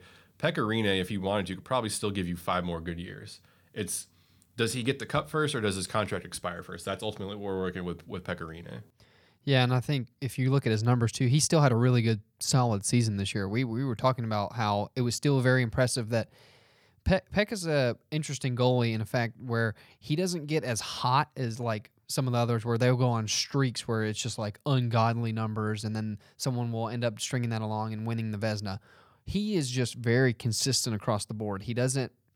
pecorine if he wanted to could probably still give you five more good years it's does he get the cup first or does his contract expire first that's ultimately what we're working with with Pecarina. Yeah, and I think if you look at his numbers too, he still had a really good, solid season this year. We we were talking about how it was still very impressive that Pe- Peck is a interesting goalie. In a fact, where he doesn't get as hot as like some of the others, where they'll go on streaks where it's just like ungodly numbers, and then someone will end up stringing that along and winning the Vesna. He is just very consistent across the board. He doesn't.